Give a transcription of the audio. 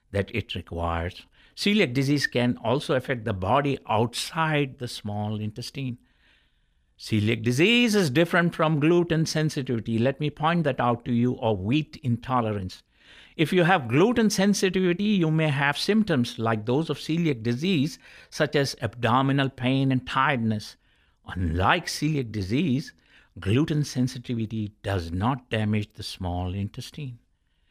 that it requires. Celiac disease can also affect the body outside the small intestine. Celiac disease is different from gluten sensitivity. Let me point that out to you or wheat intolerance. If you have gluten sensitivity, you may have symptoms like those of celiac disease, such as abdominal pain and tiredness. Unlike celiac disease, Gluten sensitivity does not damage the small intestine.